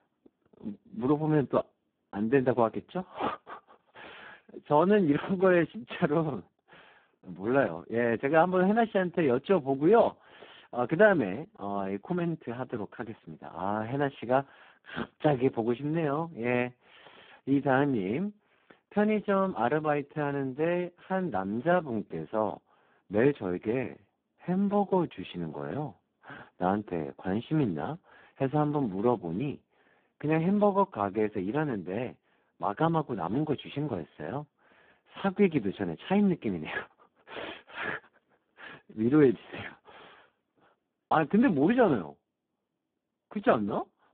물어보면 또안 된다고 하겠죠? 저는 이런 거에 진짜로 몰라요. 예, 제가 한번 해나 씨한테 여쭤보고요. 어, 그다음에 어이 코멘트 하도록 하겠습니다. 아, 해나 씨가 갑자기 보고 싶네요. 예. 이다은 님. 편의점 아르바이트 하는데 한 남자분께서 매일 저에게 햄버거 주시는 거예요. 나한테 관심 있나? 해서 한번 물어보니 그냥 햄버거 가게에서 일하는데 마감하고 남은 거 주신 거였어요? 사귀기도 전에 차인 느낌이네요. 위로해주세요. 아, 근데 모르잖아요. 그렇지 않나?